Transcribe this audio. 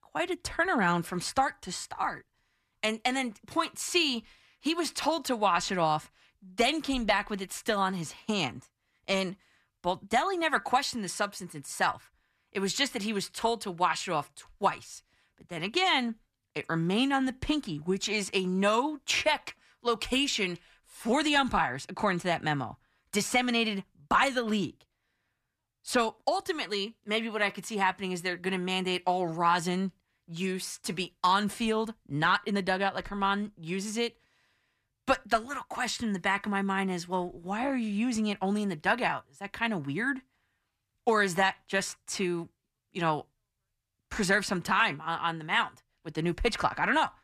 quite a turnaround from start to start. And and then point C, he was told to wash it off, then came back with it still on his hand. And but delhi never questioned the substance itself it was just that he was told to wash it off twice but then again it remained on the pinky which is a no check location for the umpires according to that memo disseminated by the league so ultimately maybe what i could see happening is they're gonna mandate all rosin use to be on field not in the dugout like herman uses it but the little question in the back of my mind is, well, why are you using it only in the dugout? Is that kind of weird? Or is that just to, you know, preserve some time on, on the mound with the new pitch clock? I don't know.